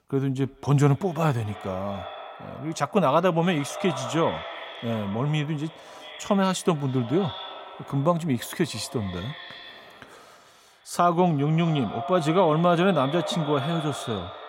그래도 이제 본전을 뽑아야 되니까. 자꾸 나가다 보면 익숙해지죠. 멀미도 이제 처음에 하시던 분들도요. 금방 좀 익숙해지시던데. 4066님, 오빠 제가 얼마 전에 남자친구와 헤어졌어요.